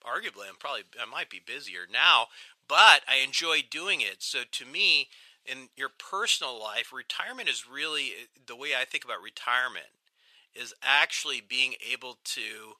arguably, I'm probably, I might be busier now, but I enjoy doing it. So, to me, in your personal life, retirement is really the way I think about retirement is actually being able to